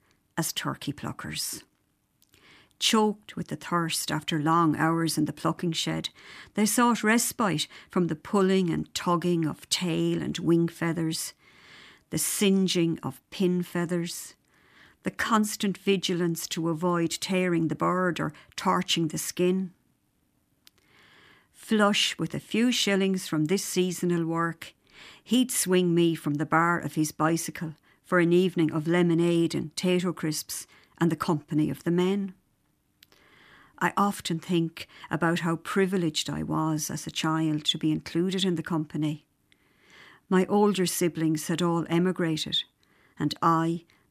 as turkey pluckers. Choked with the thirst after long hours in the plucking shed, they sought respite from the pulling and tugging of tail and wing feathers, the singeing of pin feathers, the constant vigilance to avoid tearing the bird or torching the skin. Flush with a few shillings from this seasonal work he'd swing me from the bar of his bicycle for an evening of lemonade and tater crisps and the company of the men i often think about how privileged i was as a child to be included in the company my older siblings had all emigrated and i